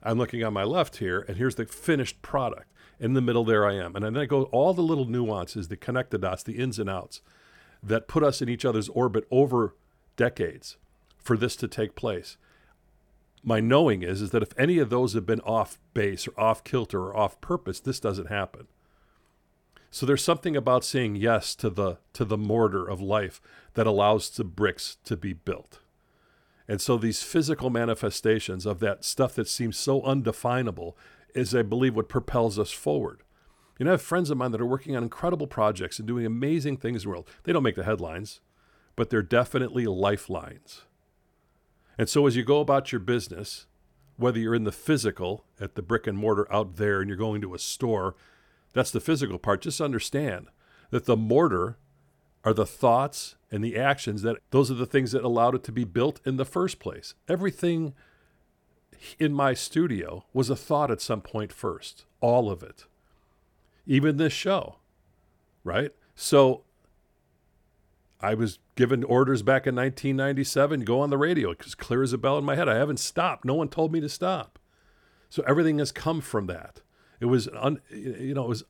I'm looking on my left here and here's the finished product. In the middle there I am. And then I go all the little nuances, the connected dots, the ins and outs that put us in each other's orbit over decades for this to take place. My knowing is is that if any of those have been off base or off kilter or off purpose, this doesn't happen. So there's something about saying yes to the to the mortar of life that allows the bricks to be built. And so these physical manifestations of that stuff that seems so undefinable is, I believe, what propels us forward. You know, I have friends of mine that are working on incredible projects and doing amazing things in the world. They don't make the headlines but they're definitely lifelines. And so as you go about your business, whether you're in the physical at the brick and mortar out there and you're going to a store, that's the physical part. Just understand that the mortar are the thoughts and the actions that those are the things that allowed it to be built in the first place. Everything in my studio was a thought at some point first, all of it. Even this show. Right? So I was given orders back in 1997 go on the radio. It was clear as a bell in my head. I haven't stopped. No one told me to stop. So everything has come from that. It was un, you know, it was